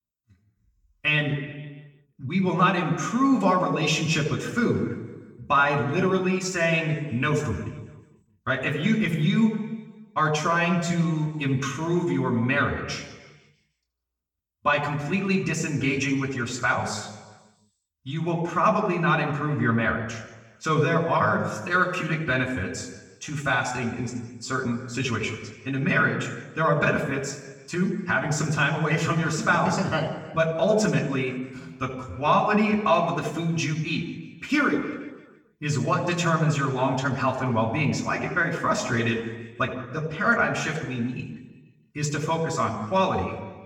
and we will not improve our relationship with food by literally saying no food right if you if you are trying to improve your marriage by completely disengaging with your spouse you will probably not improve your marriage so there are therapeutic benefits to fasting in certain situations in a marriage there are benefits to having some time away from your spouse right but ultimately the quality of the food you eat period is what determines your long-term health and well-being so i get very frustrated like the paradigm shift we need is to focus on quality